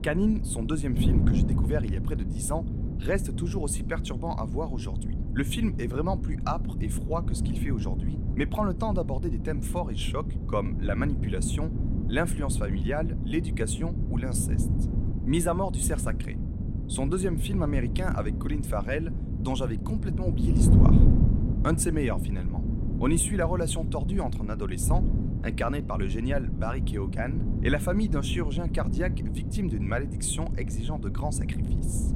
Canine, son deuxième film que j'ai découvert il y a près de dix ans, reste toujours aussi perturbant à voir aujourd'hui. Le film est vraiment plus âpre et froid que ce qu'il fait aujourd'hui, mais prend le temps d'aborder des thèmes forts et chocs, comme la manipulation, l'influence familiale, l'éducation ou l'inceste. Mise à mort du cerf sacré. Son deuxième film américain avec Colin Farrell dont j'avais complètement oublié l'histoire. Un de ses meilleurs finalement. On y suit la relation tordue entre un adolescent incarné par le génial Barry Keoghan et la famille d'un chirurgien cardiaque victime d'une malédiction exigeant de grands sacrifices.